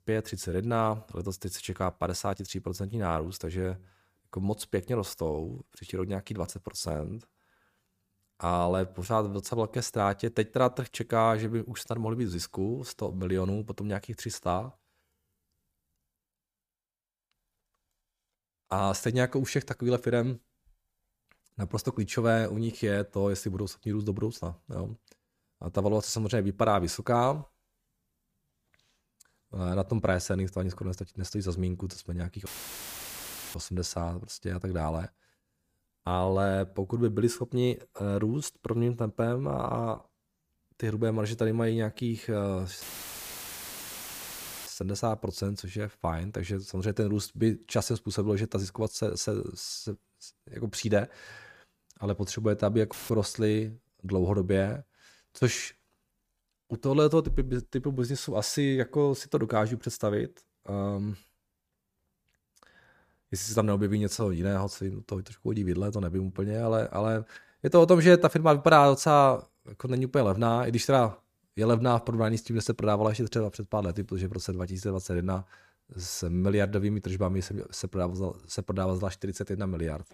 31, letos teď se čeká 53% nárůst, takže jako moc pěkně rostou, příští rok nějaký 20%, ale pořád v docela velké ztrátě. Teď teda trh čeká, že by už snad mohli být v zisku 100 milionů, potom nějakých 300. A stejně jako u všech takových firm, naprosto klíčové u nich je to, jestli budou schopni růst do budoucna. Jo. A ta valuace samozřejmě vypadá vysoká, na tom presení stává to ani skoro nestojí, nestojí za zmínku, to jsme nějakých 80 prostě a tak dále. Ale pokud by byli schopni růst prvním tempem a ty hrubé marže tady mají nějakých 70%, což je fajn, takže samozřejmě ten růst by časem způsobil, že ta ziskovat se, se, se jako přijde, ale potřebujete, aby jako rostly dlouhodobě, což u tohoto typu, typu jsou asi jako si to dokážu představit. Um, jestli se tam neobjeví něco jiného, co jim to je trošku hodí vidle, to nevím úplně, ale, ale, je to o tom, že ta firma vypadá docela, jako není úplně levná, i když teda je levná v porovnání s tím, že se prodávala ještě třeba před pár lety, protože v roce 2021 s miliardovými tržbami se, prodával, se, prodávala, se za 41 miliard.